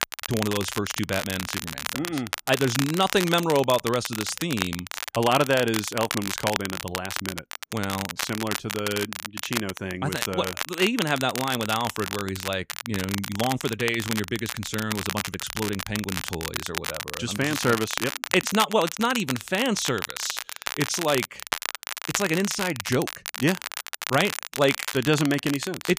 to one of those first two Batman and Superman films. I, there's nothing memorable about the rest of this theme. A lot of that is Elfman was called in at the last minute. Well similar to the Gachino thing I th- with uh, well, they even have that line with Alfred where he's like, you know, you long for the days when your biggest concern was a bunch of exploding penguin toys or whatever. Just I'm fan just service. Like, yep. It's not well, it's not even fan service. It's like it's like an inside joke. Yeah. Right? Like that doesn't make any sense.